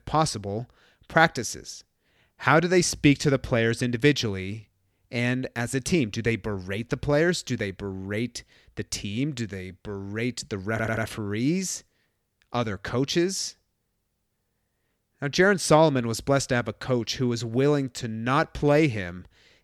possible, practices. How do they speak to the players individually and as a team? Do they berate the players? Do they berate the team? Do they berate the referees, other coaches? Now Jaron Solomon was blessed to have a coach who was willing to not play him